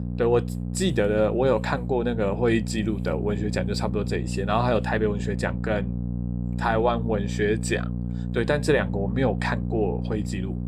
对，我记得的，我有看过那个会议记录的文学奖，就差不多这一些。然后还有台北文学奖跟台湾文学奖，对，但这两个我没有看过会议记录